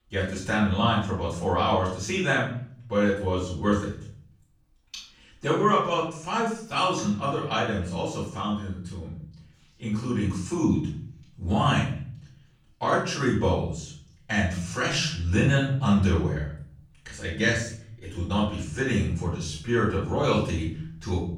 You had to stand in line for about four hours to see them, but it was worth it. There were about 5,000 other items also found in the tomb, including food, wine, archery bows, and fresh linen underwear. Because I guess it would not be fitting for the spirit of royalty to. A